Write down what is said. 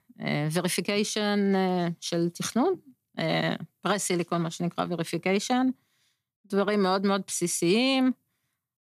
וריפיקיישן של תכנון, פרה סיליקון, מה שנקרא וריפיקיישן, דברים מאוד מאוד בסיסיים.